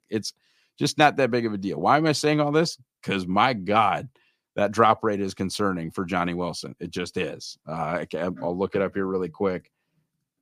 it's just not that big of a deal why am i saying all this because my god that drop rate is concerning for johnny wilson it just is uh, i'll look it up here really quick